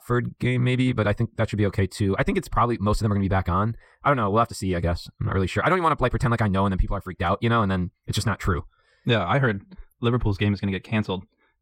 game maybe, but I think that should be okay too. I think it's probably most of them are going to be back on. I don't know. We'll have to see, I guess. I'm not really sure. I don't even want to like pretend like I know and then people are freaked out, you know, and then it's just not true. Yeah, I heard Liverpool's game is going to get canceled